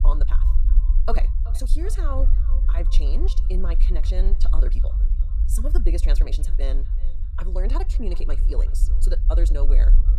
on the path. Okay, so here's how. I've changed in my connection to other people. Some of the biggest transformations have been I've learned how to communicate my feelings so that others know where